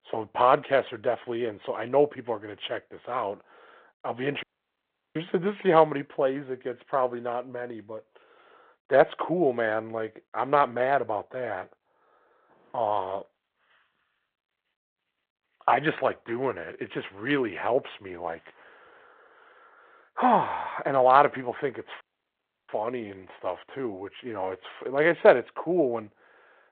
So, podcasts are definitely in. So, I know people are going to check this out. I'll be interested to see how many plays it gets. Probably not many, but that's cool, man. Like, I'm not mad about that. Uh I just like doing it. It just really helps me like and a lot of people think it's funny and stuff too which you know it's like i said it's cool when